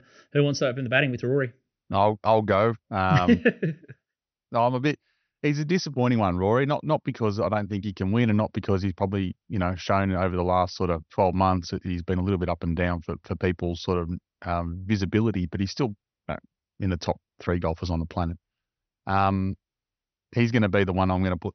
who wants to open the batting with Rory? I'll I'll go. Um, no, I'm a bit he's a disappointing one, Rory. Not not because I don't think he can win and not because he's probably, you know, shown over the last sort of twelve months that he's been a little bit up and down for, for people's sort of um, visibility, but he's still in the top three golfers on the planet. Um, he's gonna be the one I'm gonna